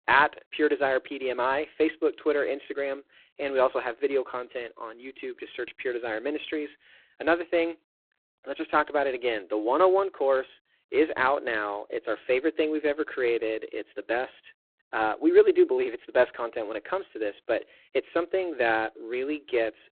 at Pure Desire PDMI, Facebook, Twitter, Instagram, and we also have video content on YouTube. Just search Pure Desire Ministries. Another thing, let's just talk about it again. The 101 course is out now. It's our favorite thing we've ever created, it's the best. Uh, we really do believe it's the best content when it comes to this, but it's something that really gets